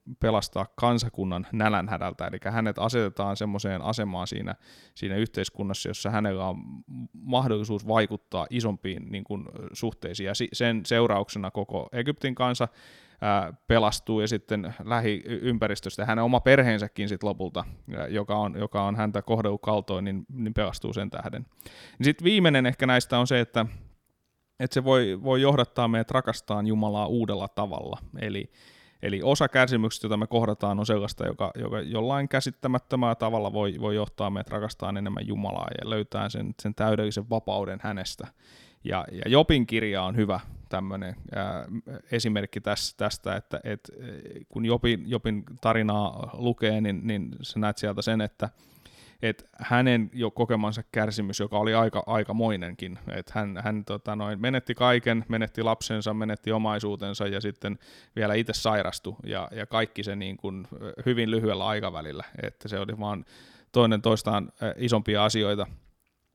pelastaa kansakunnan nälänhädältä, eli hänet asetetaan semmoiseen asemaan siinä, siinä yhteiskunnassa, jossa hänellä on mahdollisuus vaikuttaa isompiin niin kuin, suhteisiin, ja sen seurauksena koko Egyptin kansa ää, pelastuu, ja sitten lähiympäristöstä hänen oma perheensäkin sit lopulta, joka on, joka on häntä kohdellut kaltoin, niin, niin pelastuu sen tähden. Sitten viimeinen ehkä näistä on se, että että se voi, voi johdattaa meitä rakastaan Jumalaa uudella tavalla. Eli, eli osa kärsimyksistä, joita me kohdataan, on sellaista, joka, joka jollain käsittämättömällä tavalla voi, voi johtaa meitä rakastamaan enemmän Jumalaa ja löytää sen, sen täydellisen vapauden hänestä. Ja, ja Jopin kirja on hyvä tämmöinen esimerkki tästä, että et, kun Jopin, Jopin tarinaa lukee, niin, niin sä näet sieltä sen, että että hänen jo kokemansa kärsimys, joka oli aika, aikamoinenkin, että hän, hän tota noin menetti kaiken, menetti lapsensa, menetti omaisuutensa ja sitten vielä itse sairastui ja, ja kaikki se niin kuin hyvin lyhyellä aikavälillä, että se oli vaan toinen toistaan isompia asioita.